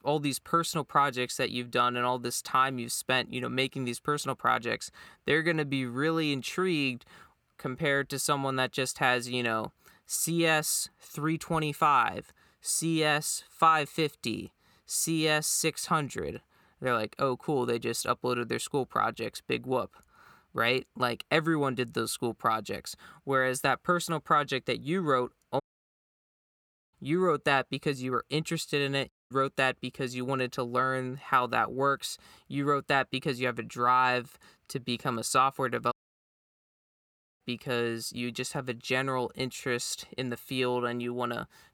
all these personal projects that you've done and all this time you've spent you know making these personal projects they're gonna be really intrigued compared to someone that just has you know CS325CS550CS600 they're like oh cool they just uploaded their school projects big whoop right like everyone did those school projects whereas that personal project that you wrote, only You wrote that because you were interested in it. wrote that because you wanted to learn how that works. You wrote that because you have a drive to become a software developer. because you just have a general interest in the field and you want to